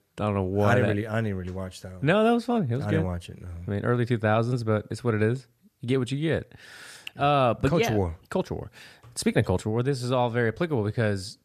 I don't know why. I didn't, that, really, I didn't really watch that one. No, that was fun. I good. didn't watch it. No. I mean, early 2000s, but it's what it is. You get what you get. Uh, but culture yeah, War. Culture War. Speaking of Culture War, this is all very applicable because,